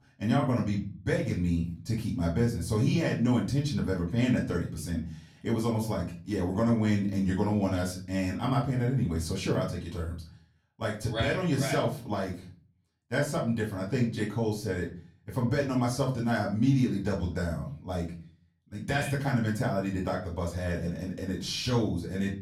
and y'all are gonna be begging me to keep my business. So he had no intention of ever paying that thirty percent. It was almost like, yeah, we're gonna win, and you're gonna want us, and I'm not paying that anyway. So sure, I'll take your terms. Like to right, bet on yourself, right. like that's something different. I think J Cole said it. If I'm betting on myself, then I immediately doubled down. Like, like that's Man. the kind of mentality that Dr. Bus had, and and and it shows, and it